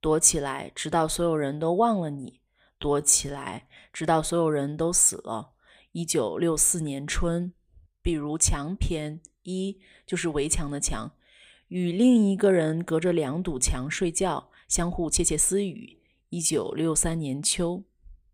躲起来，直到所有人都忘了你；躲起来，直到所有人都死了。一九六四年春，比如墙篇一，就是围墙的墙，与另一个人隔着两堵墙睡觉，相互窃窃私语。一九六三年秋